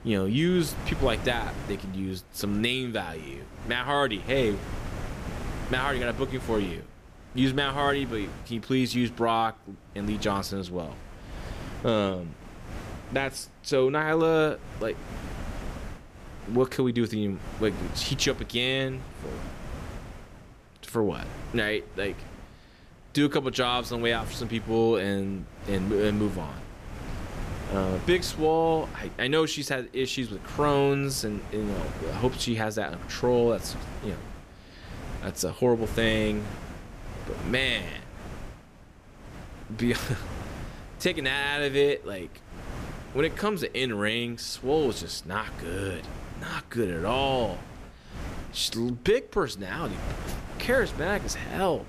you know use people like that they can use some name value matt hardy hey matt hardy got a booking for you use matt hardy but can you please use brock and lee johnson as well um that's so nyla like what can we do with you? like heat you up again for for what? Right? Like do a couple jobs on the way out for some people and and and move on. Uh big swole. I, I know she's had issues with Crohn's and, and you know, I hope she has that in control. That's you know, that's a horrible thing. But man, be taking that out of it, like when it comes to in ring, swole is just not good not good at all she's a big personality charismatic as hell